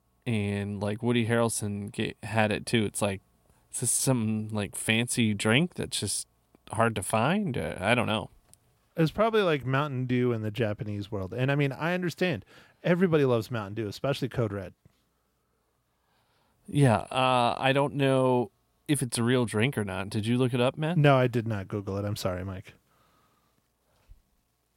and, like, Woody Harrelson had it, too, it's, like, this is some like fancy drink that's just hard to find. Uh, I don't know. It's probably like Mountain Dew in the Japanese world. And I mean, I understand everybody loves Mountain Dew, especially Code Red. Yeah. Uh, I don't know if it's a real drink or not. Did you look it up, man? No, I did not Google it. I'm sorry, Mike.